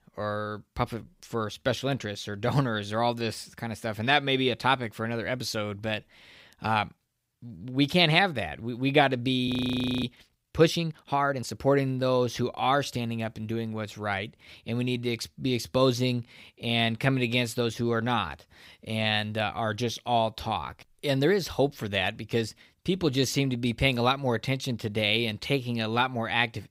or puppet for special interests or donors or all this kind of stuff. And that may be a topic for another episode, but uh, we can't have that. We, we got to be. Pushing hard and supporting those who are standing up and doing what's right, and we need to ex- be exposing and coming against those who are not and uh, are just all talk. And there is hope for that because people just seem to be paying a lot more attention today and taking a lot more active